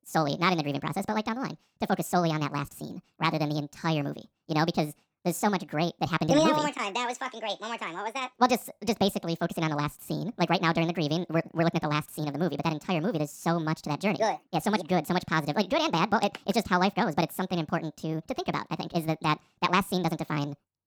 solely not in the grieving process but like down the line to focus solely on that last scene rather than the entire movie. You know, because there's so much great that happened Give in the movie. Give me that movie. one more time. That was fucking great. One more time. What was that? Well, just just basically focusing on the last scene. Like right now during the grieving, we're we're looking at the last scene of the movie, but that entire movie, there's so much to that journey. Good. Yeah, so much yeah. good, so much positive. Like good and bad. Well, it, it's just how life goes, but it's something important to to think about, I think, is that that, that last scene doesn't define